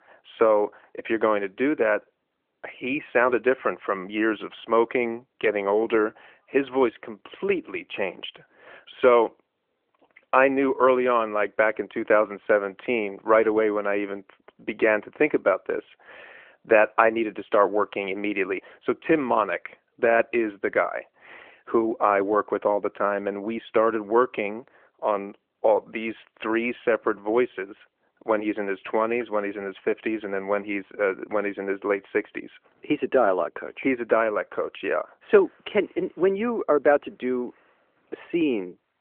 so if you're going to do that he sounded different from years of smoking getting older his voice completely changed so i knew early on like back in 2017 right away when i even began to think about this that i needed to start working immediately so tim monic that is the guy who i work with all the time and we started working on all these three separate voices when he's in his twenties when he's in his 50s and then when he's uh, when he's in his late 60s he's a dialogue coach he's a dialect coach yeah so can, in, when you are about to do a scene